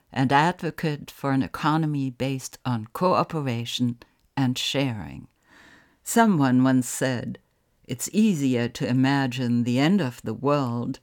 and advocate for an economy based on cooperation and sharing someone once said it's easier to imagine the end of the world